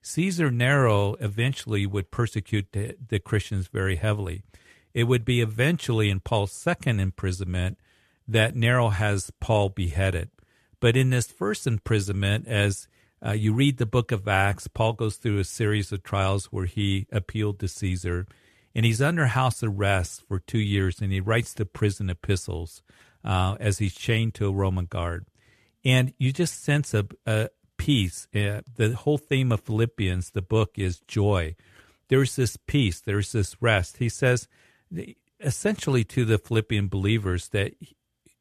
Caesar Nero eventually would persecute the, the Christians very heavily. It would be eventually in Paul's second imprisonment that Nero has Paul beheaded. But in this first imprisonment, as uh, you read the book of Acts, Paul goes through a series of trials where he appealed to Caesar and he's under house arrest for two years and he writes the prison epistles uh, as he's chained to a Roman guard. And you just sense a, a peace. Uh, the whole theme of Philippians, the book, is joy. There's this peace, there's this rest. He says, essentially to the Philippian believers that